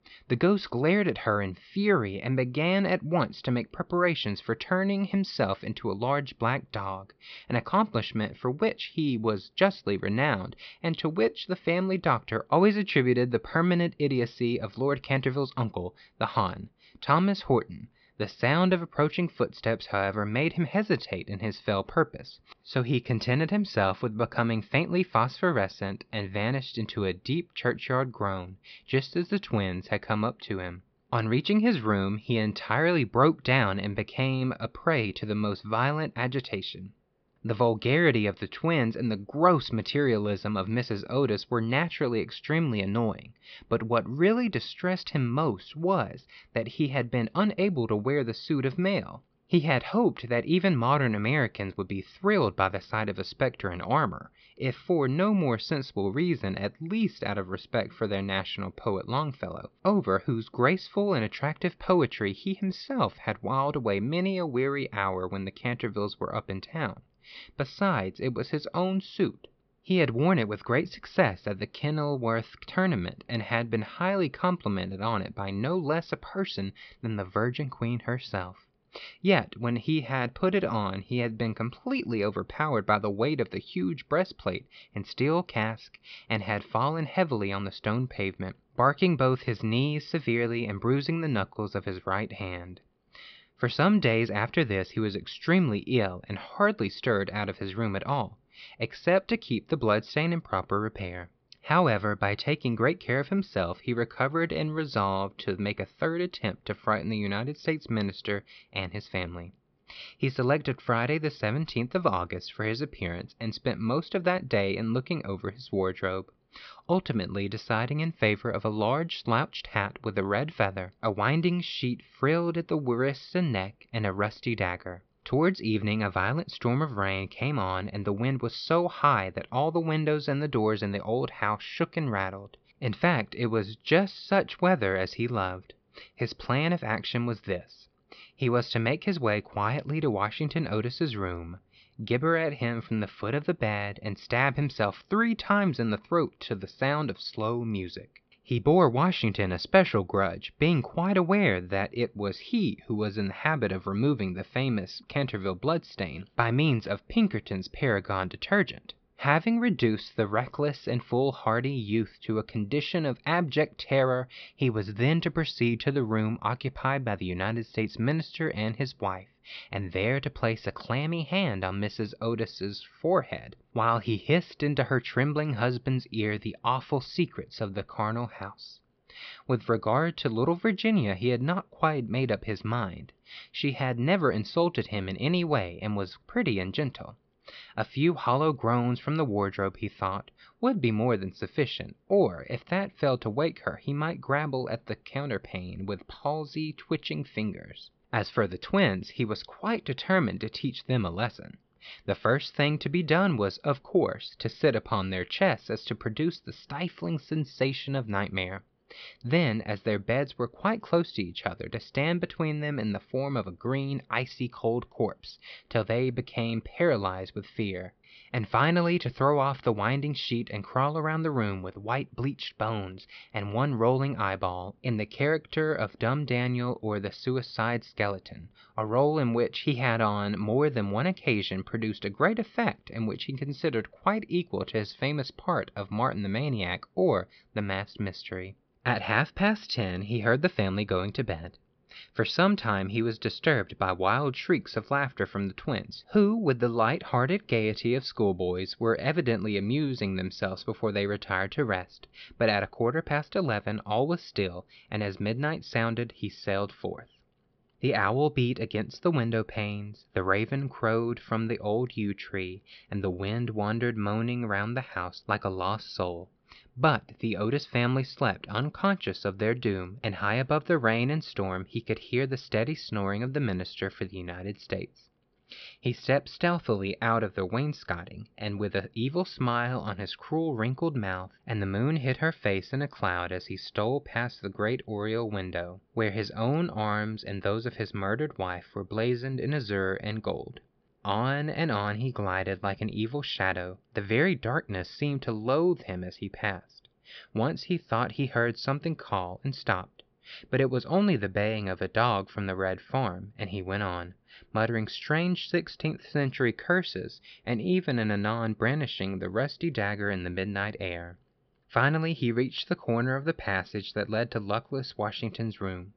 the ghost glared at her in fury and began at once to make preparations for turning himself into a large black dog an accomplishment for which he was justly renowned and to which the family doctor always attributed the permanent idiocy of lord canterville's uncle the han thomas horton the sound of approaching footsteps, however, made him hesitate in his fell purpose, so he contented himself with becoming faintly phosphorescent and vanished into a deep churchyard groan, just as the twins had come up to him. On reaching his room, he entirely broke down and became a prey to the most violent agitation. The vulgarity of the twins and the gross materialism of mrs Otis were naturally extremely annoying, but what really distressed him most was that he had been unable to wear the suit of mail. He had hoped that even modern Americans would be thrilled by the sight of a specter in armor, if for no more sensible reason, at least out of respect for their national poet Longfellow, over whose graceful and attractive poetry he himself had whiled away many a weary hour when the Cantervilles were up in town. Besides, it was his own suit. He had worn it with great success at the Kenilworth tournament and had been highly complimented on it by no less a person than the Virgin Queen herself. Yet, when he had put it on, he had been completely overpowered by the weight of the huge breastplate and steel casque and had fallen heavily on the stone pavement, barking both his knees severely and bruising the knuckles of his right hand. For some days after this he was extremely ill, and hardly stirred out of his room at all, except to keep the blood stain in proper repair. However, by taking great care of himself, he recovered and resolved to make a third attempt to frighten the United States Minister and his family. He selected Friday, the seventeenth of August, for his appearance, and spent most of that day in looking over his wardrobe ultimately deciding in favor of a large slouched hat with a red feather a winding sheet frilled at the wrists and neck and a rusty dagger towards evening a violent storm of rain came on and the wind was so high that all the windows and the doors in the old house shook and rattled in fact it was just such weather as he loved his plan of action was this he was to make his way quietly to washington otis's room gibber at him from the foot of the bed and stab himself three times in the throat to the sound of slow music he bore washington a special grudge being quite aware that it was he who was in the habit of removing the famous canterville blood stain by means of pinkerton's paragon detergent. Having reduced the reckless and foolhardy youth to a condition of abject terror, he was then to proceed to the room occupied by the United States Minister and his wife, and there to place a clammy hand on Mrs. Otis's forehead, while he hissed into her trembling husband's ear the awful secrets of the carnal house. With regard to little Virginia, he had not quite made up his mind. She had never insulted him in any way, and was pretty and gentle. A few hollow groans from the wardrobe, he thought, would be more than sufficient, or if that failed to wake her he might grabble at the counterpane with palsy, twitching fingers. As for the twins, he was quite determined to teach them a lesson. The first thing to be done was, of course, to sit upon their chests as to produce the stifling sensation of nightmare. Then, as their beds were quite close to each other, to stand between them in the form of a green icy cold corpse till they became paralyzed with fear. And finally to throw off the winding sheet and crawl around the room with white bleached bones and one rolling eyeball in the character of dumb Daniel or the suicide skeleton, a role in which he had on more than one occasion produced a great effect and which he considered quite equal to his famous part of Martin the Maniac or The Masked Mystery. At half past ten he heard the family going to bed. For some time he was disturbed by wild shrieks of laughter from the Twins, who, with the light-hearted gaiety of schoolboys, were evidently amusing themselves before they retired to rest; but at a quarter past eleven all was still, and as midnight sounded he sailed forth. The owl beat against the window panes, the raven crowed from the old yew tree, and the wind wandered moaning round the house like a lost soul but the otis family slept unconscious of their doom and high above the rain and storm he could hear the steady snoring of the minister for the united states he stepped stealthily out of the wainscoting and with an evil smile on his cruel wrinkled mouth and the moon hid her face in a cloud as he stole past the great oriel window where his own arms and those of his murdered wife were blazoned in azure and gold. On and on he glided like an evil shadow. The very darkness seemed to loathe him as he passed. Once he thought he heard something call and stopped, but it was only the baying of a dog from the red farm, and he went on, muttering strange sixteenth-century curses and even anon brandishing the rusty dagger in the midnight air. Finally, he reached the corner of the passage that led to Luckless Washington's room.